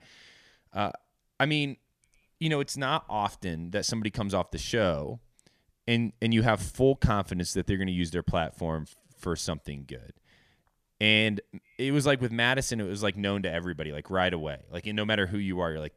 I mean, you know, it's not often that somebody comes off the show. And, and you have full confidence that they're going to use their platform f- for something good, and it was like with Madison, it was like known to everybody, like right away, like no matter who you are, you're